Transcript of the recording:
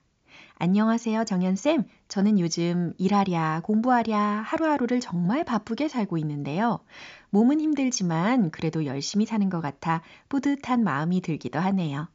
안녕하세요 정연쌤. 저는 요즘 일하랴 공부하랴 하루하루를 정말 바쁘게 살고 있는데요. 몸은 힘들지만 그래도 열심히 사는 것 같아 뿌듯한 마음이 들기도 하네요.